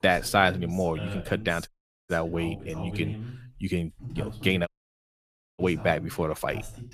that size anymore, you can cut down to that weight and you can you can you know gain that weight back before the fight.